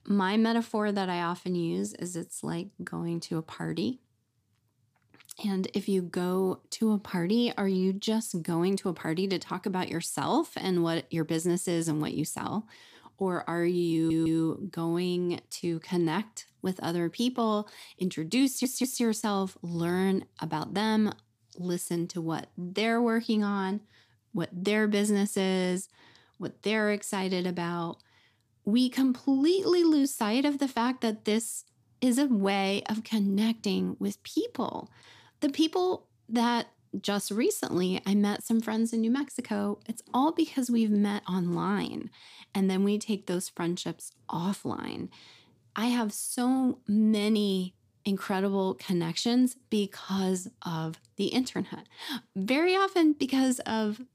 my metaphor that i often use is it's like going to a party and if you go to a party are you just going to a party to talk about yourself and what your business is and what you sell Or are you going to connect with other people, introduce yourself, learn about them, listen to what they're working on, what their business is, what they're excited about? We completely lose sight of the fact that this is a way of connecting with people. The people that just recently, I met some friends in New Mexico. It's all because we've met online and then we take those friendships offline. I have so many incredible connections because of the internet, very often because of